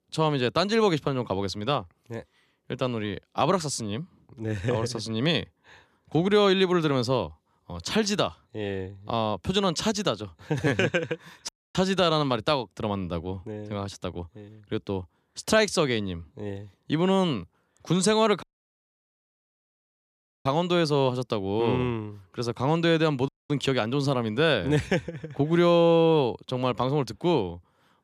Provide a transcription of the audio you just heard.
처음 이제 단지일보 게시판 좀 가보겠습니다. 네. 일단 우리 아브락사스님, 네. 아브락사스님이 고구려 1, 2부를 들으면서 어~ 찰지다 아~ 예, 예. 어, 표준어는 차지다죠 차지다라는 말이 딱 들어맞는다고 네. 생각하셨다고 예. 그리고 또 스트라이크 서게이 님 예. 이분은 군 생활을 강원도에서 하셨다고 음. 그래서 강원도에 대한 모든 기억이 안 좋은 사람인데 네. 고구려 정말 방송을 듣고